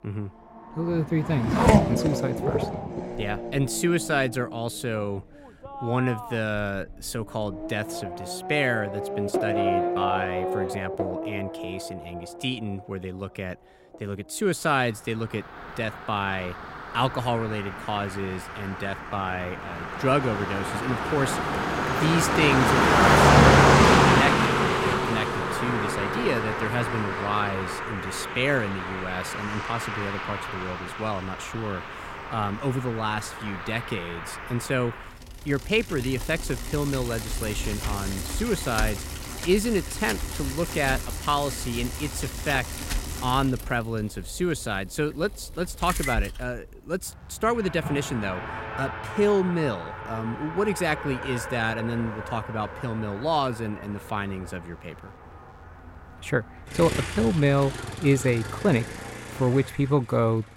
Those are the three things, and suicides first. Yeah, and suicides are also one of the so-called deaths of despair that's been studied by, for example, Anne Case and Angus Deaton, where they look at they look at suicides, they look at death by Alcohol related causes and death by uh, drug overdoses. And of course, these things are all somewhat interconnected. They're connected to this idea that there has been a rise in despair in the US and, and possibly other parts of the world as well. I'm not sure. Um, over the last few decades. And so, your paper, The Effects of Pill Mill Legislation on Suicides, is an attempt to look at a policy and its effect. On the prevalence of suicide. So let's let's talk about it. Uh, let's start with the definition, though. A uh, pill mill. Um, what exactly is that? And then we'll talk about pill mill laws and, and the findings of your paper. Sure. So a pill mill is a clinic for which people go